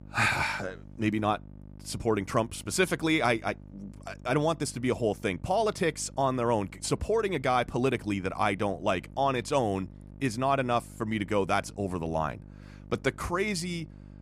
maybe not. Supporting Trump specifically, I, I I don't want this to be a whole thing. Politics on their own, supporting a guy politically that I don't like on its own is not enough for me to go. That's over the line. But the crazy